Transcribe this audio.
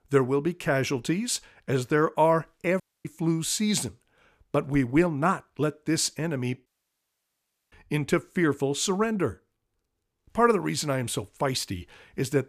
There will be casualties, as there are every flu season, but we will not let this enemy into fearful surrender. Part of the reason I am so feisty is that